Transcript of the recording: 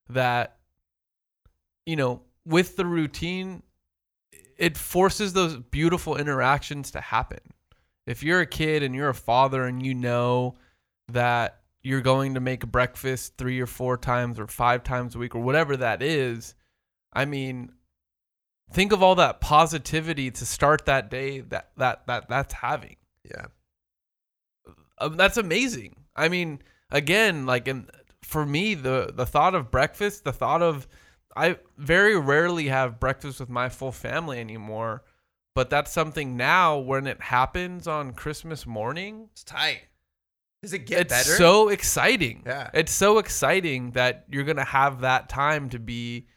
that you know with the routine it forces those beautiful interactions to happen if you're a kid and you're a father and you know that you're going to make breakfast 3 or 4 times or 5 times a week or whatever that is i mean Think of all that positivity to start that day. That that that that's having. Yeah, um, that's amazing. I mean, again, like, in, for me, the the thought of breakfast, the thought of I very rarely have breakfast with my full family anymore. But that's something now when it happens on Christmas morning. It's tight. Does it get it's better? It's so exciting. Yeah, it's so exciting that you're gonna have that time to be.